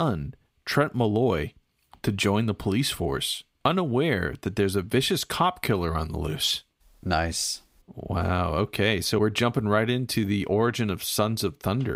Trent Malloy, to join the police force, unaware that there's a vicious cop killer on the loose. Nice. Wow. Okay. So we're jumping right into the origin of Sons of